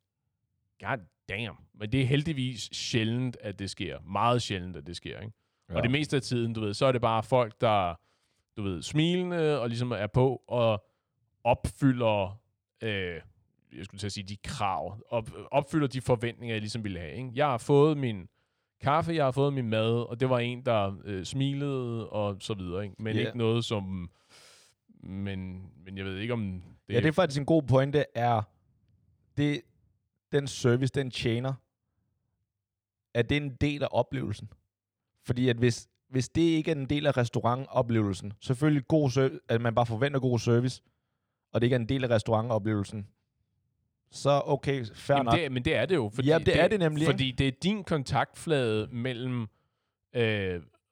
god damn. Men det er heldigvis sjældent, at det sker. meget sjældent, at det sker. Ikke? Ja. Og det meste af tiden, du ved, så er det bare folk, der du ved, smilende og ligesom er på og opfylder øh, jeg skulle til sige de krav, op, opfylder de forventninger jeg ligesom ville have. Ikke? Jeg har fået min kaffe, jeg har fået min mad, og det var en, der øh, smilede og så videre. Ikke? Men yeah. ikke noget som men, men jeg ved ikke om det... Ja, det er f- faktisk en god pointe, er det den service, den tjener Er det er en del af oplevelsen. Fordi at hvis hvis det ikke er en del af restaurantoplevelsen, selvfølgelig god serv- at altså, man bare forventer god service og det ikke er en del af restaurantoplevelsen. Så okay, fair Jamen nok. Det er, men det er det jo, fordi Jamen, det, det er det nemlig fordi det er din kontaktflade mellem